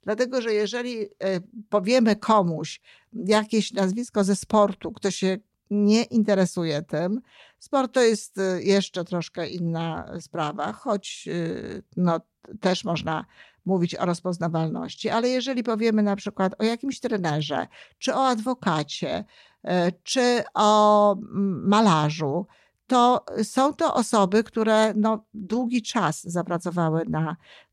Dlatego, że jeżeli powiemy komuś jakieś nazwisko ze sportu, kto się nie interesuje tym, sport to jest jeszcze troszkę inna sprawa, choć no, też można. Mówić o rozpoznawalności, ale jeżeli powiemy na przykład o jakimś trenerze, czy o adwokacie, czy o malarzu, to są to osoby, które no długi czas zapracowały na,